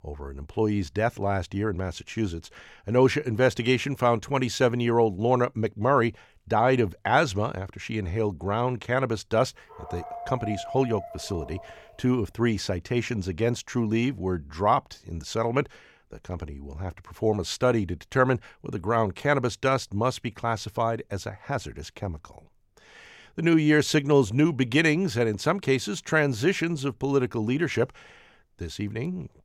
over an employee's death last year in Massachusetts. An OSHA investigation found 27 year old Lorna McMurray died of asthma after she inhaled ground cannabis dust at the company's Holyoke facility. Two of three citations against TrueLeave were dropped in the settlement. The company will have to perform a study to determine whether ground cannabis dust must be classified as a hazardous chemical. The new year signals new beginnings and, in some cases, transitions of political leadership. This evening,